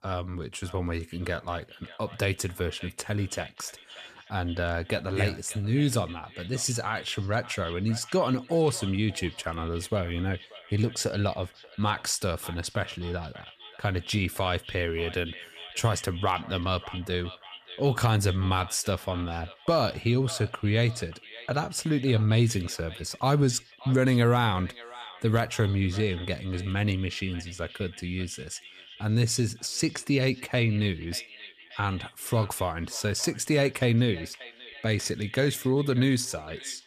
um, which was one where you can get like an updated version of teletext and uh, get the latest yeah. news on that but this is Action Retro and he's got an awesome YouTube channel as well you know he looks at a lot of Mac stuff and especially like that kind of G5 period and Tries to ramp them up and do all kinds of mad stuff on there. But he also created an absolutely amazing service. I was running around the Retro Museum getting as many machines as I could to use this. And this is 68K News and Frog Find. So 68K News basically goes through all the news sites,